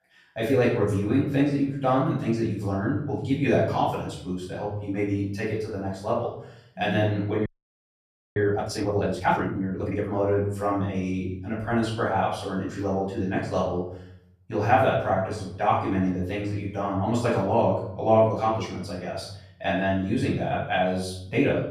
i feel like reviewing things that you've done and things that you've learned will give you that confidence boost to help you maybe take it to the next level mm-hmm. and then when you're at the same level as catherine when you're looking to get promoted from a an apprentice perhaps or an entry level to the next level You'll have that practice of documenting the things that you've done, almost like a log, a log of accomplishments, I guess, and then using that as data,